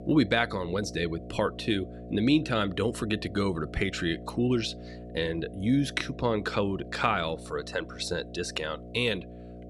We'll be back on Wednesday with part two. In the meantime, don't forget to go over to Patriot Coolers and use coupon code Kyle for a 10% discount. And